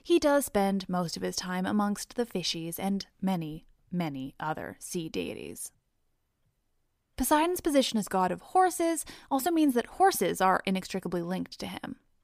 he does spend most of his time amongst the fishies and many many other sea deities. poseidon's position as god of horses also means that horses are inextricably linked to him